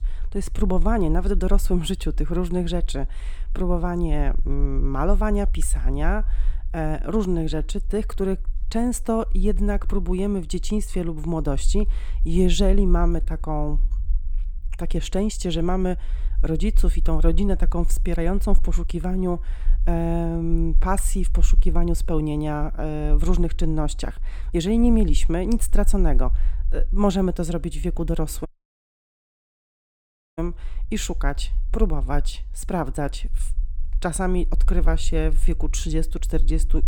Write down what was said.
to jest próbowanie, nawet w dorosłym życiu, tych różnych rzeczy, próbowanie malowania, pisania, różnych rzeczy, tych, których często jednak próbujemy w dzieciństwie lub w młodości, jeżeli mamy taką, takie szczęście, że mamy rodziców i tą rodzinę taką wspierającą w poszukiwaniu. Pasji w poszukiwaniu spełnienia w różnych czynnościach. Jeżeli nie mieliśmy nic straconego, możemy to zrobić w wieku dorosłym i szukać, próbować, sprawdzać. Czasami odkrywa się w wieku 30,